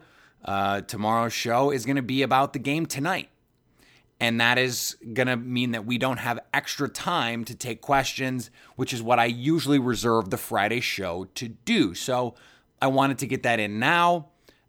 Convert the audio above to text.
uh, tomorrow's show, is going to be about the game tonight, and that is going to mean that we don't have extra time to take questions, which is what I usually reserve the Friday show to do. So. I wanted to get that in now.